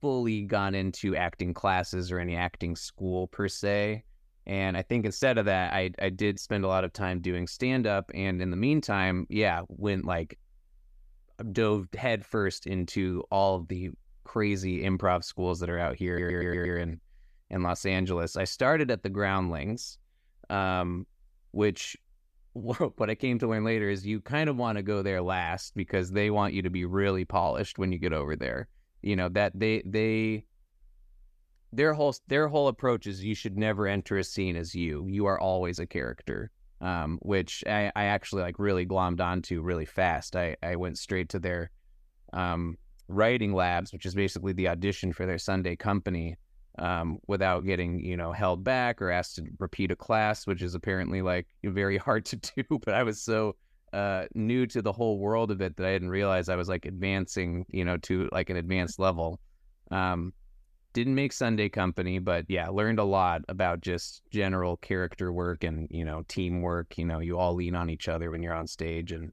fully gone into acting classes or any acting school per se. And I think instead of that, I I did spend a lot of time doing stand up, and in the meantime, yeah, went like dove head first into all of the. Crazy improv schools that are out here in, in Los Angeles. I started at the Groundlings, um, which what I came to learn later is you kind of want to go there last because they want you to be really polished when you get over there. You know, that they, they, their whole, their whole approach is you should never enter a scene as you. You are always a character. Um, which I, I actually like really glommed onto really fast. I, I went straight to their, um, Writing labs, which is basically the audition for their Sunday company, um, without getting you know held back or asked to repeat a class, which is apparently like very hard to do. But I was so uh new to the whole world of it that I didn't realize I was like advancing you know to like an advanced level. Um, didn't make Sunday company, but yeah, learned a lot about just general character work and you know, teamwork. You know, you all lean on each other when you're on stage, and